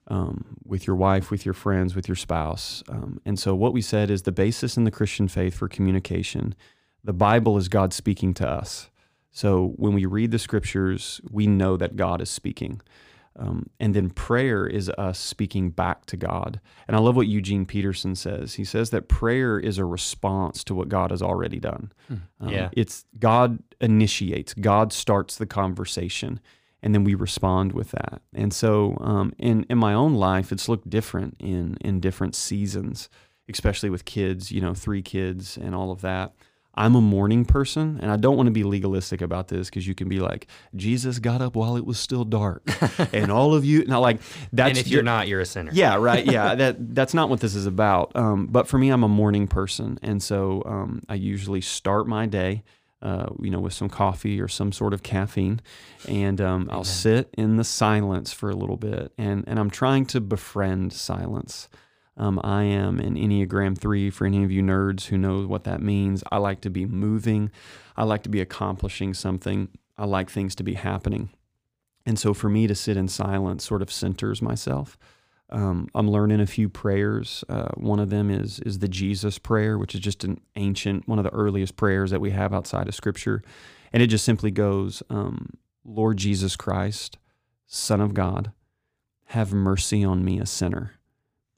um, with your wife, with your friends, with your spouse. Um, and so, what we said is the basis in the Christian faith for communication the Bible is God speaking to us. So, when we read the scriptures, we know that God is speaking. Um, and then prayer is us speaking back to god and i love what eugene peterson says he says that prayer is a response to what god has already done yeah. um, it's god initiates god starts the conversation and then we respond with that and so um, in, in my own life it's looked different in, in different seasons especially with kids you know three kids and all of that I'm a morning person, and I don't want to be legalistic about this because you can be like, Jesus got up while it was still dark, and all of you, not like, that's and if you're, you're not, you're a sinner. Yeah, right. Yeah, that that's not what this is about. Um, but for me, I'm a morning person, and so um, I usually start my day, uh, you know, with some coffee or some sort of caffeine, and um, I'll sit in the silence for a little bit, and and I'm trying to befriend silence. Um, I am in Enneagram 3, for any of you nerds who know what that means. I like to be moving. I like to be accomplishing something. I like things to be happening. And so for me to sit in silence sort of centers myself. Um, I'm learning a few prayers. Uh, one of them is, is the Jesus prayer, which is just an ancient one of the earliest prayers that we have outside of Scripture. And it just simply goes um, Lord Jesus Christ, Son of God, have mercy on me, a sinner.